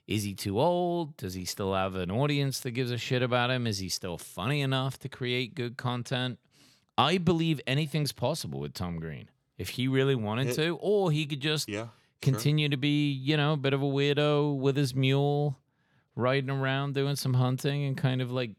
is he too old does he still have an audience that gives a shit about him is he still funny enough to create good content i believe anything's possible with tom green if he really wanted it, to, or he could just yeah, continue sure. to be, you know, a bit of a weirdo with his mule, riding around doing some hunting and kind of like